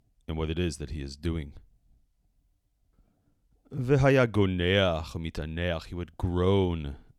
And what it is that he is doing. he would groan